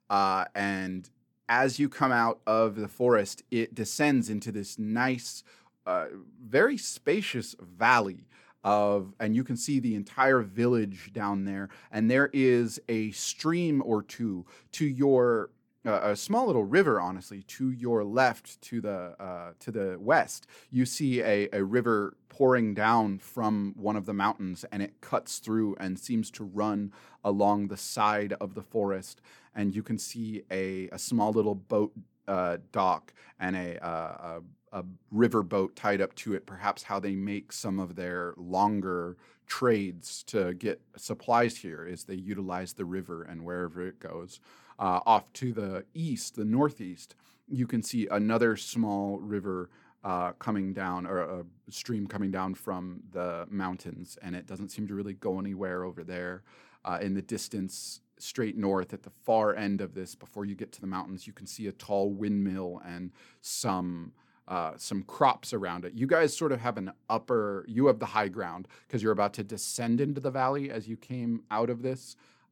and as you come out of the forest it descends into this nice uh, very spacious valley of and you can see the entire village down there and there is a stream or two to your uh, a small little river, honestly, to your left to the uh, to the west, you see a, a river pouring down from one of the mountains and it cuts through and seems to run along the side of the forest. and you can see a, a small little boat uh, dock and a, uh, a a river boat tied up to it. Perhaps how they make some of their longer trades to get supplies here is they utilize the river and wherever it goes. Uh, off to the east, the northeast, you can see another small river uh, coming down, or a stream coming down from the mountains, and it doesn't seem to really go anywhere over there. Uh, in the distance, straight north, at the far end of this, before you get to the mountains, you can see a tall windmill and some uh, some crops around it. You guys sort of have an upper, you have the high ground because you're about to descend into the valley as you came out of this.